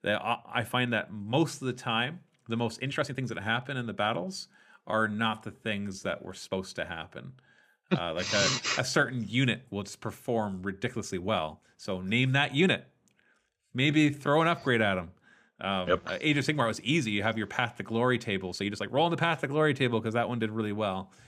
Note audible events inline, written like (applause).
I find that most of the time, the most interesting things that happen in the battles are not the things that were supposed to happen. (laughs) uh, like a, a certain unit will just perform ridiculously well. So name that unit. Maybe throw an upgrade at them. Um, yep. uh, age of sigmar was easy you have your path to glory table so you just like roll on the path to glory table because that one did really well